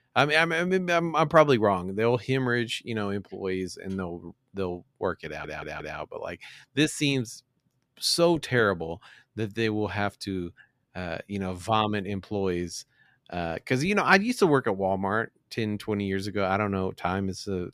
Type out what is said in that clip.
I mean, I'm I'm, I'm, I'm probably wrong. They'll hemorrhage, you know, employees, and they'll they'll work it out. But like this seems so terrible that they will have to, uh, you know, vomit employees because uh, you know, I used to work at Walmart 10, 20 years ago. I don't know time is a